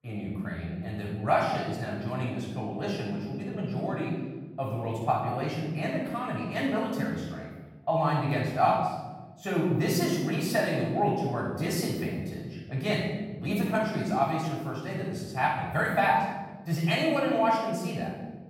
in Ukraine, and that Russia is now joining this coalition, which will be the majority of the world's population and economy and military strength aligned against us. So, this is resetting the world to our disadvantage. Again, leave the country. It's obvious your first day that this is happening very fast. Does anyone in Washington see that?